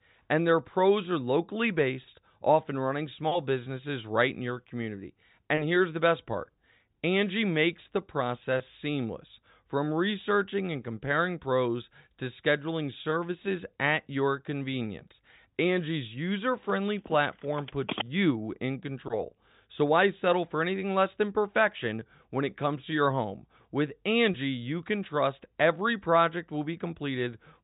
And their pros are locally based, often running small businesses right in your community. And here's the best part Angie makes the process seamless. From researching and comparing pros to scheduling services at your convenience, Angie's user friendly platform puts you in control. So, why settle for anything less than perfection when it comes to your home? With Angie, you can trust every project will be completed